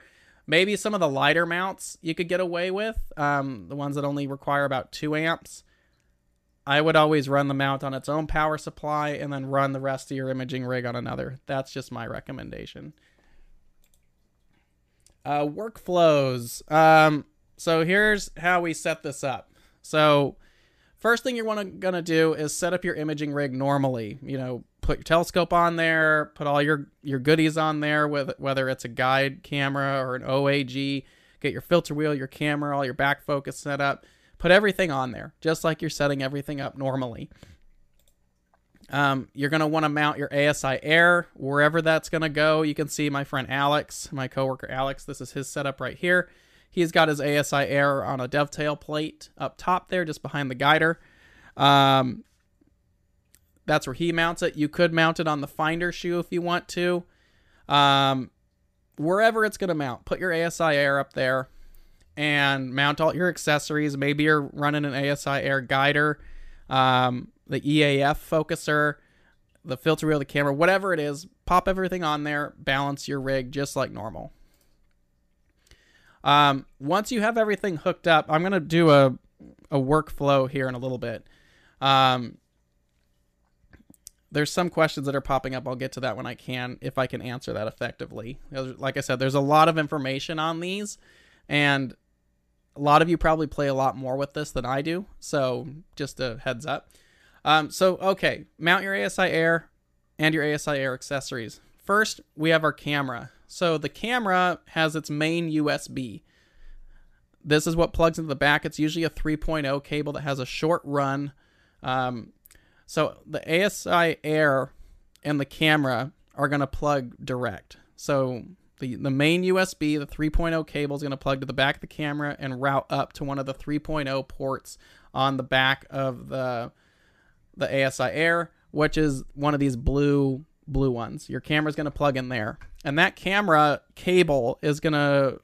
maybe some of the lighter mounts you could get away with um, the ones that only require about two amps i would always run the mount on its own power supply and then run the rest of your imaging rig on another that's just my recommendation uh, workflows um, so here's how we set this up so first thing you're wanna, gonna do is set up your imaging rig normally you know put your telescope on there, put all your your goodies on there with, whether it's a guide camera or an OAG, get your filter wheel, your camera, all your back focus set up. Put everything on there, just like you're setting everything up normally. Um, you're going to want to mount your ASI air wherever that's going to go. You can see my friend Alex, my coworker Alex. This is his setup right here. He's got his ASI air on a dovetail plate up top there just behind the guider. Um that's where he mounts it. You could mount it on the finder shoe if you want to. Um, wherever it's going to mount, put your ASI Air up there and mount all your accessories. Maybe you're running an ASI Air guider, um, the EAF focuser, the filter wheel, the camera, whatever it is, pop everything on there, balance your rig just like normal. Um, once you have everything hooked up, I'm going to do a, a workflow here in a little bit. Um, there's some questions that are popping up i'll get to that when i can if i can answer that effectively like i said there's a lot of information on these and a lot of you probably play a lot more with this than i do so just a heads up um, so okay mount your asi air and your asi air accessories first we have our camera so the camera has its main usb this is what plugs into the back it's usually a 3.0 cable that has a short run um, so the ASI Air and the camera are going to plug direct. So the the main USB, the 3.0 cable is going to plug to the back of the camera and route up to one of the 3.0 ports on the back of the the ASI Air, which is one of these blue blue ones. Your camera is going to plug in there, and that camera cable is going to